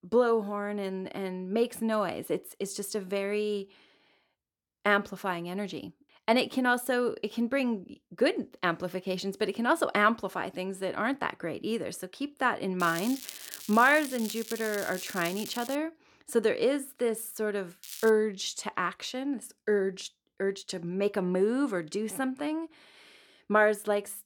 blowhorn and, and makes noise it's, it's just a very amplifying energy and it can also it can bring good amplifications but it can also amplify things that aren't that great either so keep that in mind mars and jupiter are trying each other so there is this sort of urge to action this urge urge to make a move or do something mars likes